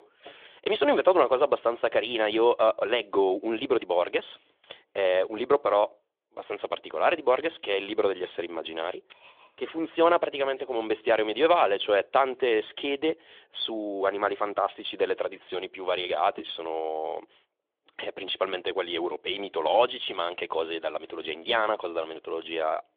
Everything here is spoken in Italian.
E mi sono inventato una cosa abbastanza carina. Io uh, leggo un libro di Borges, eh, un libro però abbastanza particolare di Borges, che è il libro degli esseri immaginari, che funziona praticamente come un bestiario medievale, cioè tante schede su animali fantastici delle tradizioni più variegate. Ci sono eh, principalmente quelli europei mitologici, ma anche cose dalla mitologia indiana, cose dalla mitologia